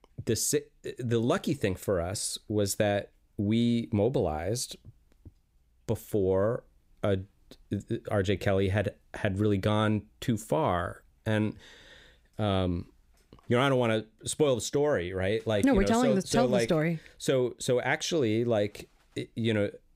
the the the lucky thing for us was that we mobilized. Before a, uh, RJ Kelly had had really gone too far and um, you know I don't want to spoil the story right like no you we're know, telling so, the, so tell like, the story so so actually like it, you know